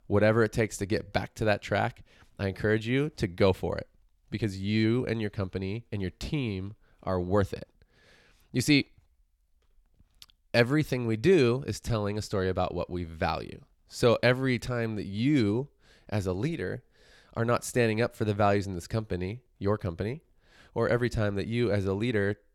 whatever it takes to get back to that track, I encourage you to go for it because you and your company and your team are worth it. You see, everything we do is telling a story about what we value. So every time that you as a leader, are not standing up for the values in this company, your company, or every time that you as a leader